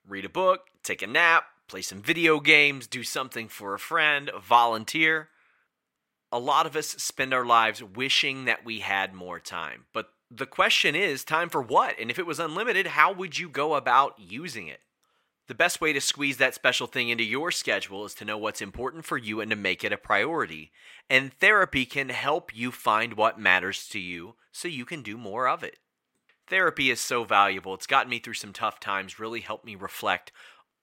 Read a book, take a nap, play some video games, do something for a friend, volunteer. A lot of us spend our lives wishing that we had more time. But the question is, time for what? And if it was unlimited, how would you go about using it? The best way to squeeze that special thing into your schedule is to know what's important for you and to make it a priority. And therapy can help you find what matters to you so you can do more of it. Therapy is so valuable. It's gotten me through some tough times, really helped me reflect